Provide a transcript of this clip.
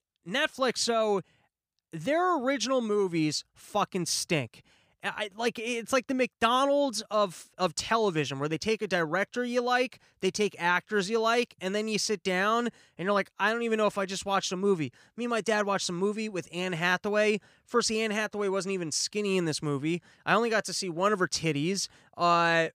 Netflix, so. Their original movies fucking stink. I like it's like the McDonald's of of television where they take a director you like, they take actors you like and then you sit down and you're like I don't even know if I just watched a movie. Me and my dad watched a movie with Anne Hathaway, first Anne Hathaway wasn't even skinny in this movie. I only got to see one of her titties. Uh